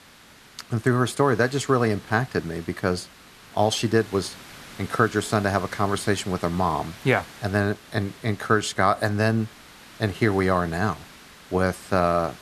and through her story, that just really impacted me because all she did was encourage her son to have a conversation with her mom. Yeah, and then and and encourage Scott, and then and here we are now with uh, a,